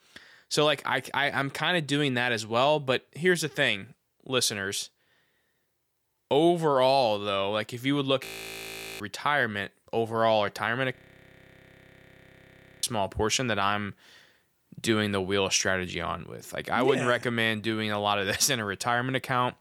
so like I, I I'm kind of doing that as well. But here's the thing, listeners. Overall, though, like if you would look retirement overall retirement accounts, small portion that I'm. Doing the wheel strategy on with. Like, I yeah. wouldn't recommend doing a lot of this in a retirement account,